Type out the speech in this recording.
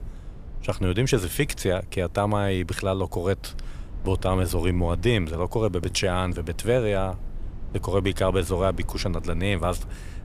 שאנחנו יודעים שזה פיקציה כי התמ"א היא בכלל לא קורית באותם אזורים מועדים זה לא קורה בבית שאן ובטבריה זה קורה בעיקר באזורי הביקוש הנדל"נים ואז